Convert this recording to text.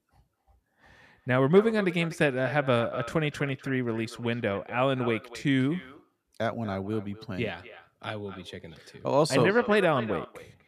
Now we're moving on to games that have a, a 2023 release window. Alan Wake Two. That one, I will be playing. Yeah, I will be checking that too. Oh, also, I never played Alan Wake.